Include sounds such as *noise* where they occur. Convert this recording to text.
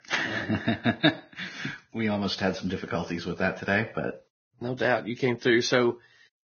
Uh... *laughs* we almost had some difficulties with that today, but no doubt, you came through. So,